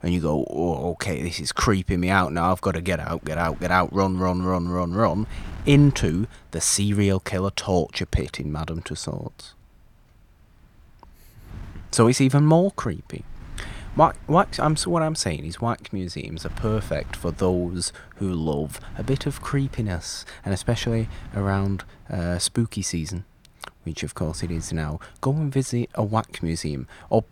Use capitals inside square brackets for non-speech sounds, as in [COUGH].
And you go, oh, okay, this is creeping me out. Now I've got to get out, get out, get out, run, run, run, run, run into the serial killer torture pit in Madame Tussauds. [LAUGHS] so it's even more creepy. Wax, I'm so what I'm saying is wax museums are perfect for those who love a bit of creepiness. And especially around uh, spooky season, which of course it is now. Go and visit a wax museum. Or